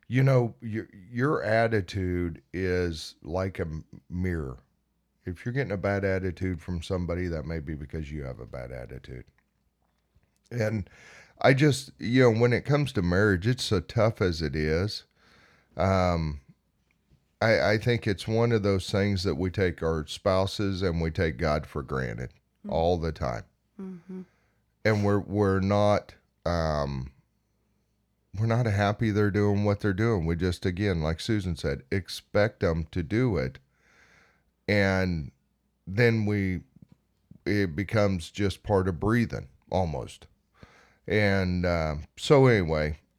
you know your, your attitude is like a mirror if you're getting a bad attitude from somebody that may be because you have a bad attitude and i just you know when it comes to marriage it's so tough as it is um i i think it's one of those things that we take our spouses and we take god for granted mm-hmm. all the time Mm-hmm. And we're we're not um, we're not happy they're doing what they're doing. We just again, like Susan said, expect them to do it, and then we it becomes just part of breathing almost. And uh, so anyway,